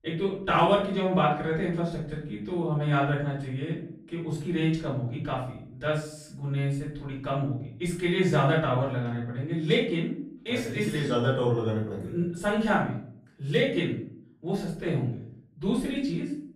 एक तो टावर की जो हम बात कर रहे थे इंफ्रास्ट्रक्चर की तो हमें याद रखना चाहिए कि उसकी रेंज कम होगी काफी दस गुने से थोड़ी कम होगी इसके लिए ज्यादा टावर लगाने पड़ेंगे लेकिन इस, इस, के लिए ज्यादा टावर लगाने पड़ेंगे संख्या में लेकिन वो सस्ते होंगे दूसरी चीज